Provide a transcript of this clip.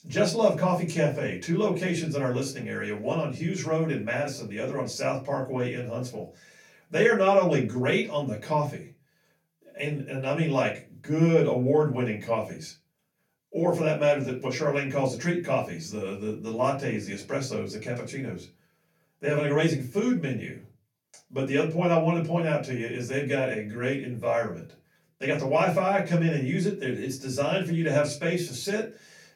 Just Love Coffee Cafe, two locations in our listening area, one on Hughes Road in Madison, the other on South Parkway in Huntsville. They are not only great on the coffee, and, and I mean like good award winning coffees, or for that matter, what Charlene calls the treat coffees, the, the, the lattes, the espressos, the cappuccinos. They have an amazing food menu. But the other point I wanted to point out to you is they've got a great environment. They got the Wi Fi, come in and use it. It's designed for you to have space to sit.